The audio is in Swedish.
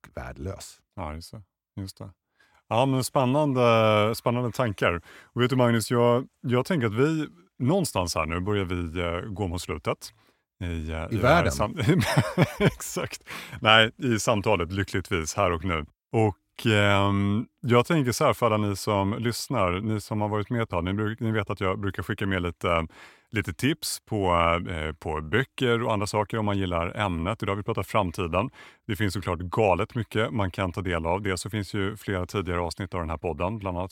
värdelös. Ja, det så. just det. Ja, men spännande, spännande tankar. Och vet du Magnus, jag, jag tänker att vi, någonstans här nu, börjar vi gå mot slutet. I, I, i världen? Sam- exakt. Nej, i samtalet lyckligtvis här och nu. Och, eh, jag tänker så här för alla ni som lyssnar, ni som har varit med ett ni vet att jag brukar skicka med lite Lite tips på, eh, på böcker och andra saker om man gillar ämnet. Idag har vi pratat om framtiden. Det finns såklart galet mycket man kan ta del av. Det så finns ju flera tidigare avsnitt av den här podden. Bland